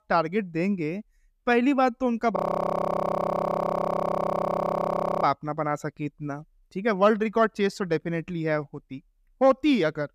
target देंगे पहली बात तो उनका बाप ना बना सके इतना ठीक है वर्ल्ड रिकॉर्ड चेस तो डेफिनेटली है होती होती अगर